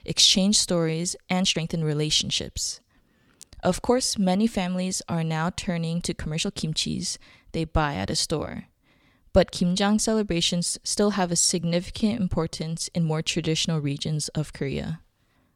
exchange stories, and strengthen relationships. Of course, many families are now turning to commercial kimchis they buy at a store. But kimjang celebrations still have a significant importance in more traditional regions of Korea.